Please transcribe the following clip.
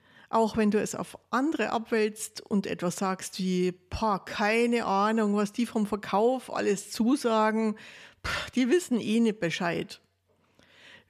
Auch wenn du es auf andere abwälzt und etwas sagst wie, Pah, keine Ahnung, was die vom Verkauf alles zusagen, Puh, die wissen eh nicht Bescheid.